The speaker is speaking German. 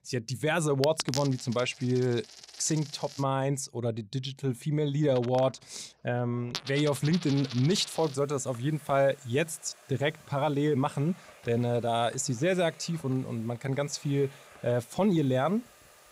Sie hat diverse Awards gewonnen, wie zum Beispiel. Xing Top Minds oder die Digital Female Leader Award. Ähm, wer ihr auf LinkedIn nicht folgt, sollte das auf jeden Fall jetzt direkt parallel machen, denn äh, da ist sie sehr, sehr aktiv und, und man kann ganz viel äh, von ihr lernen.